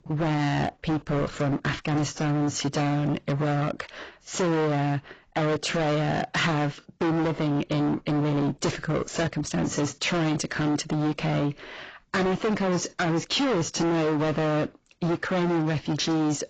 where people from Afghanistan, Sudan, Iraq, Syria, Eritrea have been living in, in really difficult circumstances trying to come to the UK. And I think I was I was curious to know whether Ukrainian refugees